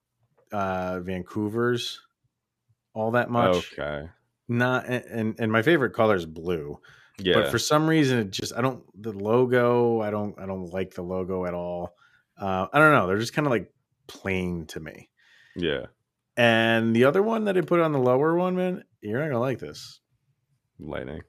Vancouver's all that much. Okay. Not and, and and my favorite color is blue. Yeah. But for some reason it just I don't the logo, I don't I don't like the logo at all. Uh I don't know, they're just kind of like plain to me. Yeah. And the other one that I put on the lower one, man, you're not gonna like this. Lightning.